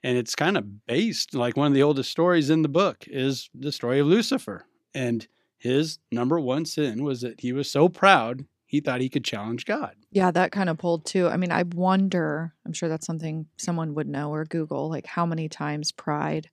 And it's kind of based, like one of the oldest stories in the book is the story of Lucifer. And his number one sin was that he was so proud, he thought he could challenge God. Yeah, that kind of pulled too. I mean, I wonder, I'm sure that's something someone would know or Google, like how many times pride